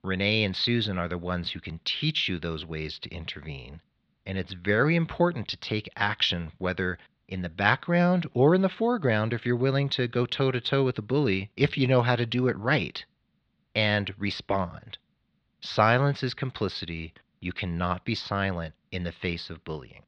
Renee and Susan are the ones who can teach you those ways to intervene. And it's very important to take action, whether in the background or in the foreground, if you're willing to go toe to toe with a bully, if you know how to do it right, and respond. Silence is complicity. You cannot be silent in the face of bullying.